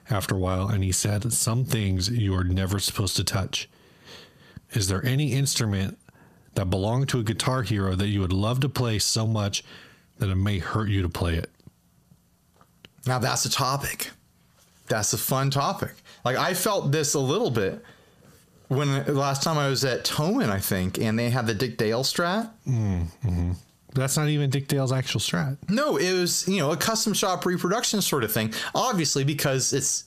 after a while and he said some things you are never supposed to touch. Is there any instrument that belonged to a guitar hero that you would love to play so much that it may hurt you to play it? Now that's a topic, that's a fun topic. Like I felt this a little bit when last time I was at Toman, I think, and they had the Dick Dale Strat. Mm-hmm. That's not even Dick Dale's actual Strat. No, it was you know a custom shop reproduction sort of thing. Obviously, because it's